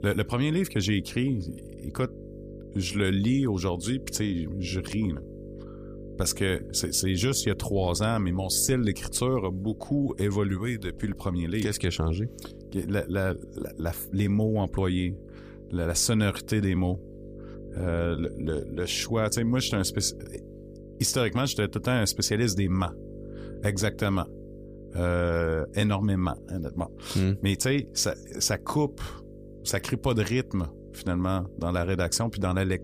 Le, le premier livre que j'ai écrit, écoute, je le lis aujourd'hui, puis tu sais, je ris là. parce que c'est, c'est juste il y a trois ans, mais mon style d'écriture a beaucoup évolué depuis le premier livre. Qu'est-ce qui a changé? La, la, la, la, les mots employés, la, la sonorité des mots, euh, le, le, le choix. T'sais, moi, j'étais un spéc... historiquement, j'étais tout le temps un spécialiste des mains exactement euh, énormément bon. mm. mais tu sais ça ça coupe ça crée pas de rythme finalement dans la rédaction puis dans la